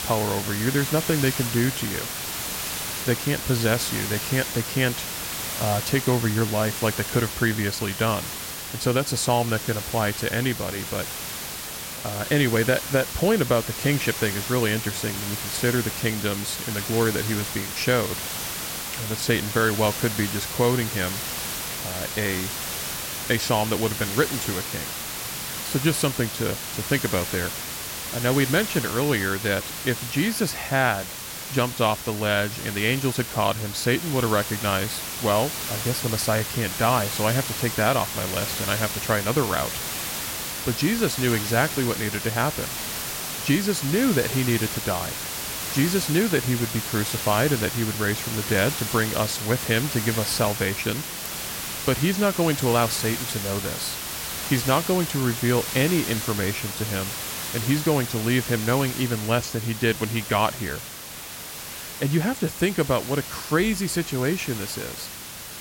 power over you. There's nothing they can do to you. They can't possess you. They can't. They can't uh, take over your life like they could have previously done. And so that's a psalm that can apply to anybody. But uh, anyway, that that point about the kingship thing is really interesting when you consider the kingdoms and the glory that he was being showed. And that Satan very well could be just quoting him. Uh, a a psalm that would have been written to a king. So, just something to, to think about there. Uh, now, we'd mentioned earlier that if Jesus had jumped off the ledge and the angels had caught him, Satan would have recognized, well, I guess the Messiah can't die, so I have to take that off my list and I have to try another route. But Jesus knew exactly what needed to happen. Jesus knew that he needed to die. Jesus knew that he would be crucified and that he would raise from the dead to bring us with him to give us salvation but he's not going to allow satan to know this. He's not going to reveal any information to him and he's going to leave him knowing even less than he did when he got here. And you have to think about what a crazy situation this is.